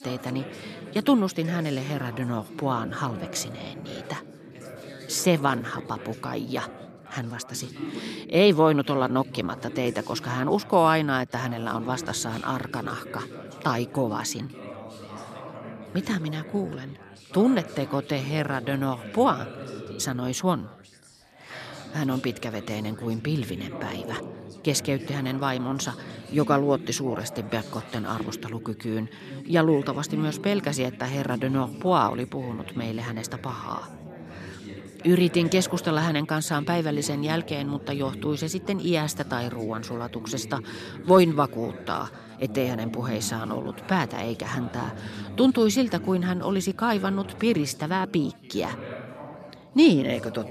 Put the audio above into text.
ja tunnustin hänelle herra de Nord-Poan halveksineen niitä. Se vanha papukaija, hän vastasi. Ei voinut olla nokkimatta teitä, koska hän uskoo aina, että hänellä on vastassaan arkanahka tai kovasin. Mitä minä kuulen? Tunnetteko te herra de Nord-Poan? sanoi Suon. Hän on pitkäveteinen kuin pilvinen päivä keskeytti hänen vaimonsa, joka luotti suuresti Bekotten arvostelukykyyn, ja luultavasti myös pelkäsi, että herra de Norpois oli puhunut meille hänestä pahaa. Yritin keskustella hänen kanssaan päivällisen jälkeen, mutta johtui se sitten iästä tai ruuansulatuksesta. Voin vakuuttaa, ettei hänen puheissaan ollut päätä eikä häntä. Tuntui siltä, kuin hän olisi kaivannut piristävää piikkiä. Niin, eikö